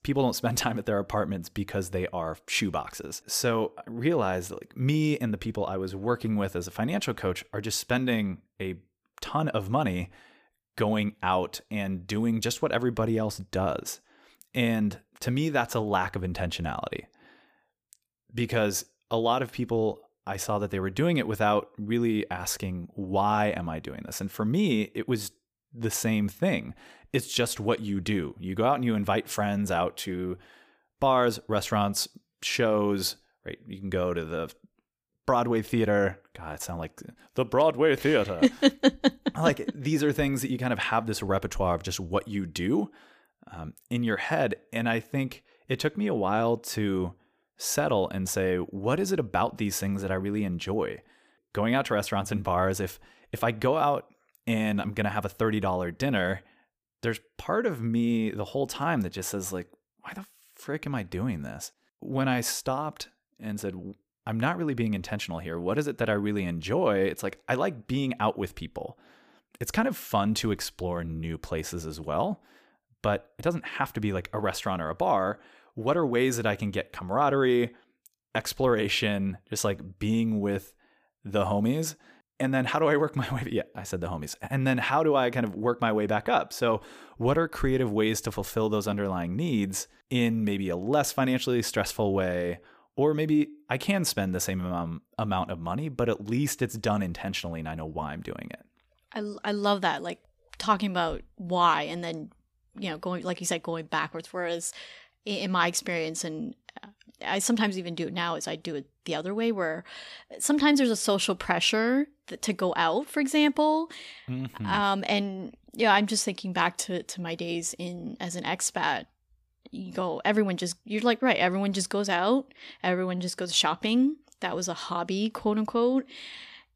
people don't spend time at their apartments because they are shoeboxes. So I realized that like me and the people I was working with as a financial coach are just spending a ton of money going out and doing just what everybody else does. And to me, that's a lack of intentionality because a lot of people, I saw that they were doing it without really asking, why am I doing this? And for me, it was the same thing. It's just what you do. You go out and you invite friends out to bars, restaurants, shows. Right? You can go to the Broadway theater. God, it sounds like the Broadway theater. like these are things that you kind of have this repertoire of just what you do um, in your head. And I think it took me a while to settle and say, what is it about these things that I really enjoy? Going out to restaurants and bars. If if I go out and i'm going to have a $30 dinner there's part of me the whole time that just says like why the frick am i doing this when i stopped and said i'm not really being intentional here what is it that i really enjoy it's like i like being out with people it's kind of fun to explore new places as well but it doesn't have to be like a restaurant or a bar what are ways that i can get camaraderie exploration just like being with the homies and then, how do I work my way? Back? Yeah, I said the homies. And then, how do I kind of work my way back up? So, what are creative ways to fulfill those underlying needs in maybe a less financially stressful way? Or maybe I can spend the same amount of money, but at least it's done intentionally and I know why I'm doing it. I, I love that. Like talking about why and then, you know, going, like you said, going backwards. Whereas in my experience, and uh, i sometimes even do it now as i do it the other way where sometimes there's a social pressure that, to go out for example um and yeah, you know, i'm just thinking back to, to my days in as an expat you go everyone just you're like right everyone just goes out everyone just goes shopping that was a hobby quote unquote